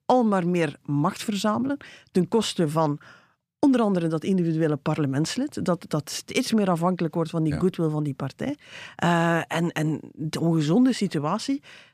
Al maar meer macht verzamelen. Ten koste van onder andere dat individuele parlementslid, dat, dat steeds meer afhankelijk wordt van die ja. goodwill van die partij. Uh, en, en de ongezonde situatie